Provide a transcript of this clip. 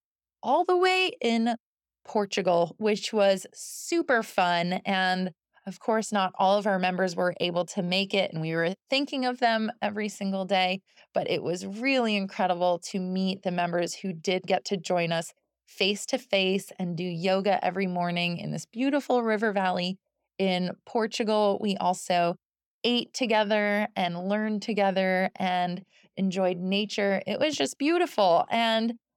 all the way in Portugal, which was super fun. And of course, not all of our members were able to make it, and we were thinking of them every single day. But it was really incredible to meet the members who did get to join us face to face and do yoga every morning in this beautiful river valley in Portugal. We also ate together and learned together and enjoyed nature. It was just beautiful. And